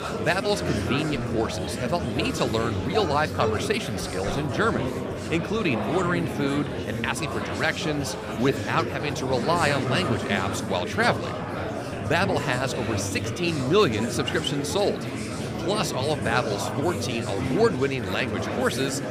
Babel's convenient courses have helped me to learn real life conversation skills in German, including ordering food and asking for directions without having to rely on language apps while traveling. Babel has over 16 million subscriptions sold, plus, all of Babel's 14 award winning language courses